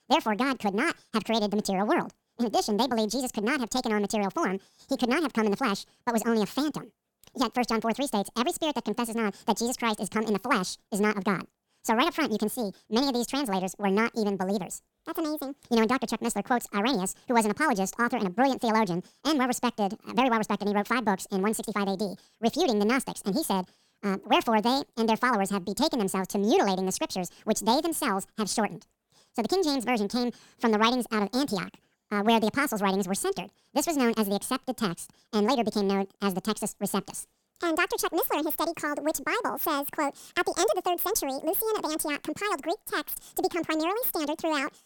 Therefore, God could not have created the material world. In addition, they believed Jesus could not have taken on material form. He could not have come in the flesh, but was only a phantom yet 1 john 4 3 states every spirit that confesses not that jesus christ is come in the flesh is not of god so right up front you can see many of these translators were not even believers. that's amazing you know and dr chuck Messler quotes irenaeus who was an apologist author and a brilliant theologian and well respected uh, very well respected and he wrote five books in one sixty five a d refuting the gnostics and he said. Uh, wherefore they and their followers have betaken themselves to mutilating the scriptures which they themselves have shortened. So the King James Version came from the writings out of Antioch, uh, where the Apostles' writings were centered. This was known as the accepted text and later became known as the Texas Receptus. And Dr. Chuck Missler in his study called Which Bible says, quote, at the end of the third century, Lucian of Antioch compiled Greek text to become primarily standard throughout